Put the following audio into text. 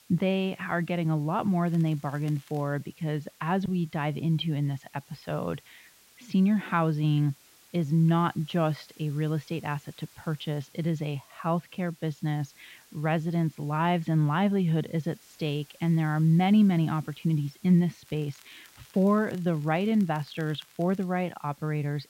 they are getting a lot more than they bargained for, because as we dive into in this episode, senior housing. Is not just a real estate asset to purchase. It is a healthcare business. Residents' lives and livelihood is at stake. And there are many, many opportunities in this space for the right investors, for the right operators,